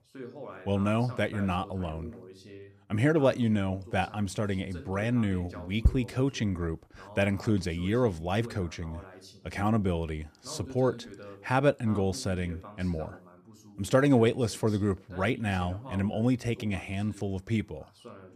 Well, know that you're not alone. I'm here to let you know that I'm starting a brand new weekly coaching group that includes a year of live coaching, accountability, support, habit and goal setting, and more. I'm starting a waitlist for the group right now and I'm only taking a handful of people.